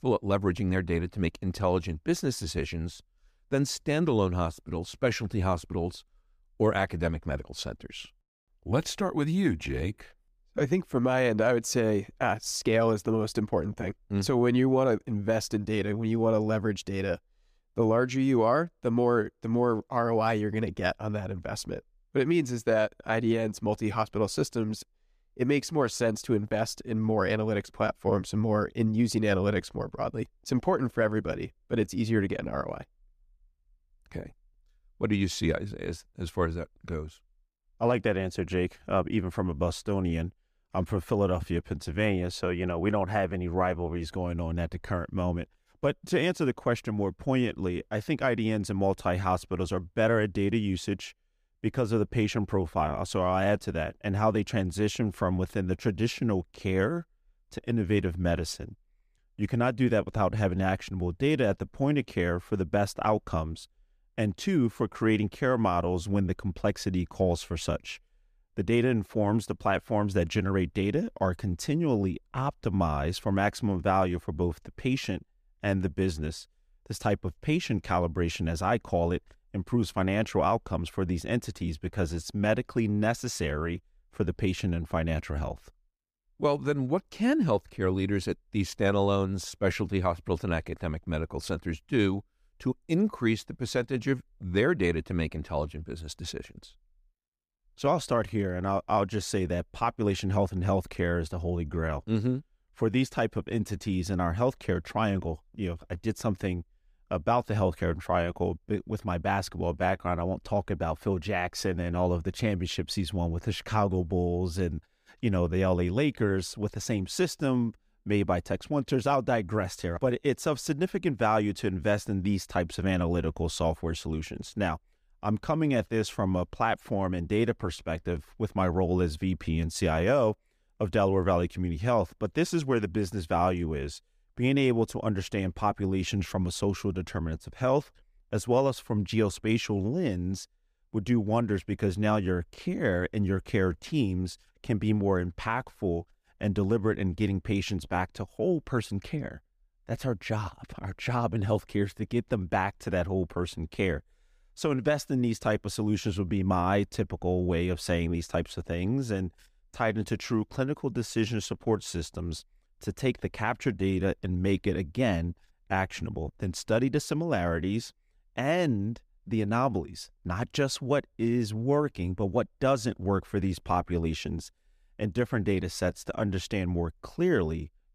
at leveraging their data to make intelligent business decisions than standalone hospitals, specialty hospitals, or academic medical centers. Let's start with you, Jake. I think, from my end, I would say ah, scale is the most important thing. Mm-hmm. So, when you want to invest in data, when you want to leverage data, the larger you are, the more the more ROI you're going to get on that investment. What it means is that IDNs, multi-hospital systems, it makes more sense to invest in more analytics platforms and more in using analytics more broadly. It's important for everybody, but it's easier to get an ROI. Okay. What do you see as as far as that goes? I like that answer, Jake. Uh, even from a Bostonian, I'm from Philadelphia, Pennsylvania, so you know we don't have any rivalries going on at the current moment. But to answer the question more poignantly, I think IDNs and multi hospitals are better at data usage because of the patient profile. So I'll add to that and how they transition from within the traditional care to innovative medicine. You cannot do that without having actionable data at the point of care for the best outcomes. And two, for creating care models when the complexity calls for such. The data informs the platforms that generate data are continually optimized for maximum value for both the patient and the business. This type of patient calibration, as I call it, improves financial outcomes for these entities because it's medically necessary for the patient and financial health. Well, then, what can healthcare leaders at these standalone specialty hospitals and academic medical centers do? to increase the percentage of their data to make intelligent business decisions so i'll start here and i'll, I'll just say that population health and healthcare is the holy grail mm-hmm. for these type of entities in our healthcare triangle you know i did something about the healthcare triangle but with my basketball background i won't talk about phil jackson and all of the championships he's won with the chicago bulls and you know the la lakers with the same system Made by text hunters. I'll digress here, but it's of significant value to invest in these types of analytical software solutions. Now, I'm coming at this from a platform and data perspective with my role as VP and CIO of Delaware Valley Community Health. But this is where the business value is: being able to understand populations from a social determinants of health, as well as from geospatial lens, would do wonders because now your care and your care teams can be more impactful. And deliberate in getting patients back to whole person care. That's our job. Our job in healthcare is to get them back to that whole person care. So invest in these type of solutions would be my typical way of saying these types of things and tied into true clinical decision support systems to take the captured data and make it again actionable. Then study the similarities and the anomalies. Not just what is working, but what doesn't work for these populations. And different data sets to understand more clearly